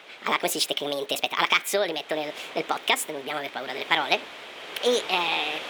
alla come si dice tecnicamente aspetta alla cazzo le metto nel, nel podcast non dobbiamo aver paura delle parole e